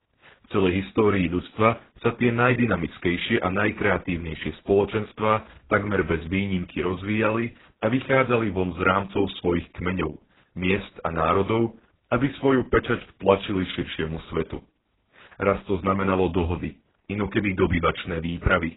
v celej histórii ľudstva sa tie najdynamickejšie a najkreatívnejšie spoločenstva takmer bez výnimky rozvíjali a vychádzali von z rámcov svojich kmeňov, miest a národov, aby svoju pečať vtlačili širšiemu svetu. Raz to znamenalo dohody, inokedy dobyvačné výpravy,